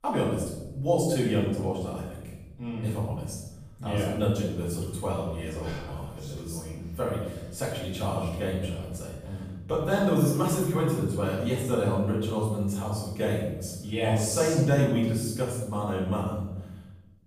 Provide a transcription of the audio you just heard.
be honest was too young to watch that i think mm. if i'm honest I yeah. was nudging the sort of twelve years old mark, and Just it was annoying. very yeah. sexually charged game show, I'd say. Mm. But then there was this massive coincidence where yesterday on Richard Osman's House of Games, yes. on the same day we discussed Mano Man,